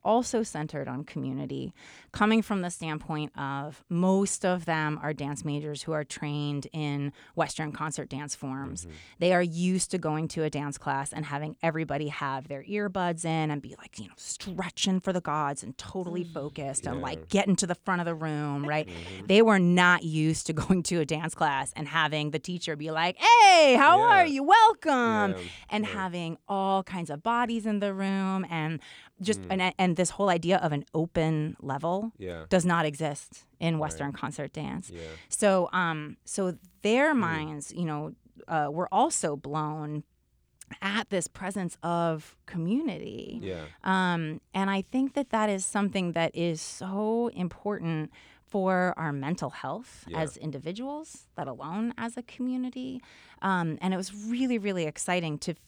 also centered on community coming from the standpoint of most of them are dance majors who are trained in western concert dance forms mm-hmm. they are used to going to a dance class and having everybody have their earbuds in and be like you know stretching for the gods and totally mm-hmm. focused yeah. and like getting to the front of the room right mm-hmm. they were not used to going to a dance class and having the teacher be like hey how yeah. are you welcome yeah, sure. and having all kinds of Bodies in the room, and just mm. and, and this whole idea of an open level yeah. does not exist in Western right. concert dance. Yeah. So, um, so their yeah. minds, you know, uh, were also blown at this presence of community. Yeah. Um, and I think that that is something that is so important. For our mental health yeah. as individuals, let alone as a community, um, and it was really, really exciting to